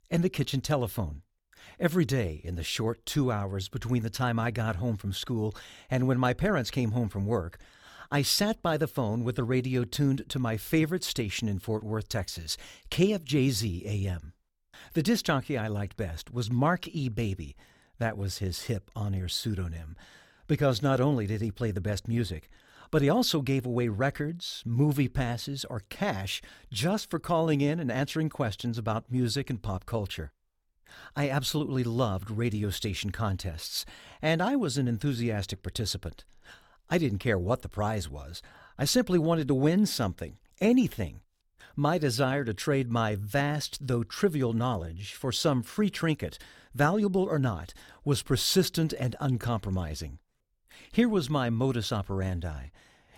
and the kitchen telephone every day in the short 2 hours between the time i got home from school and when my parents came home from work i sat by the phone with the radio tuned to my favorite station in fort worth texas kfjz am the disc jockey i liked best was mark e baby that was his hip on ear pseudonym because not only did he play the best music, but he also gave away records, movie passes, or cash just for calling in and answering questions about music and pop culture. I absolutely loved radio station contests, and I was an enthusiastic participant. I didn't care what the prize was. I simply wanted to win something, anything. My desire to trade my vast, though trivial, knowledge for some free trinket, valuable or not, was persistent and uncompromising. Here was my modus operandi.